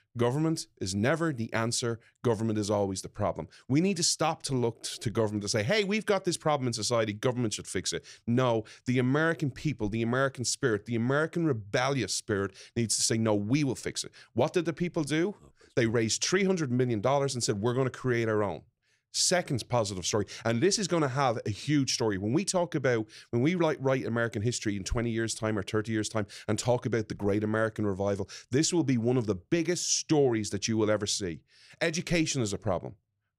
Government is never the answer. Government is always the problem. We need to stop to look to government to say, "Hey, we've got this problem in society. Government should fix it." No, the American. People, the American spirit, the American rebellious spirit needs to say, No, we will fix it. What did the people do? They raised $300 million and said, We're going to create our own. Second positive story. And this is going to have a huge story. When we talk about, when we write, write American history in 20 years' time or 30 years' time and talk about the great American revival, this will be one of the biggest stories that you will ever see. Education is a problem.